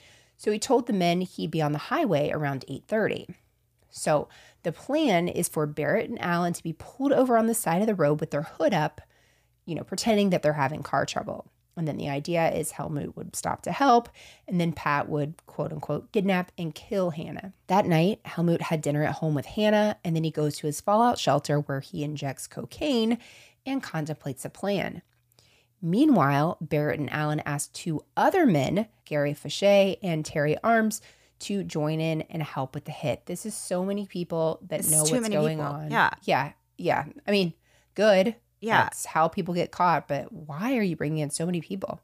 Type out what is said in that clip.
So he told the men he'd be on the highway around 8:30. So the plan is for Barrett and Allen to be pulled over on the side of the road with their hood up, you know, pretending that they're having car trouble and then the idea is helmut would stop to help and then pat would quote unquote kidnap and kill hannah that night helmut had dinner at home with hannah and then he goes to his fallout shelter where he injects cocaine and contemplates a plan meanwhile barrett and allen ask two other men gary fache and terry arms to join in and help with the hit this is so many people that this know what's going people. on yeah yeah yeah i mean good yeah. That's how people get caught, but why are you bringing in so many people?